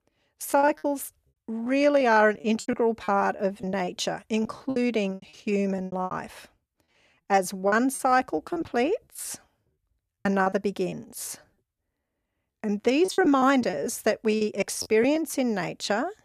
cycles really are an integral part of nature including human life as one cycle completes another begins and these reminders that we experience in nature